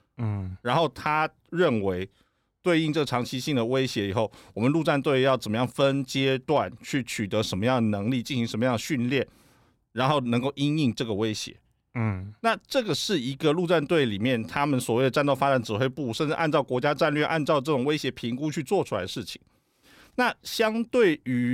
，然后他认为对应这长期性的威胁以后，我们陆战队要怎么样分阶段去取得什么样的能力，进行什么样的训练，然后能够因应这个威胁，嗯，那这个是一个陆战队里面他们所谓的战斗发展指挥部，甚至按照国家战略，按照这种威胁评估去做出来的事情。那相对于